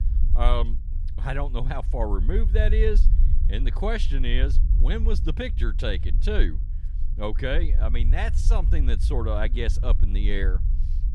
Um, I don't know how far removed that is. And the question is: when was the picture taken, too? Okay? I mean, that's something that's sort of, I guess, up in the air